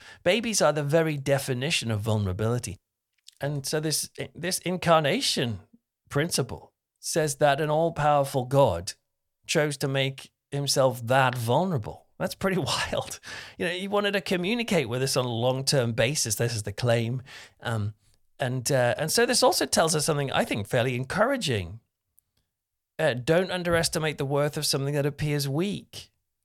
Babies are the very definition of vulnerability, and so this this incarnation principle says that an all powerful God chose to make himself that vulnerable. That's pretty wild, you know. He wanted to communicate with us on a long term basis. This is the claim, um, and uh, and so this also tells us something I think fairly encouraging. Uh, don't underestimate the worth of something that appears weak.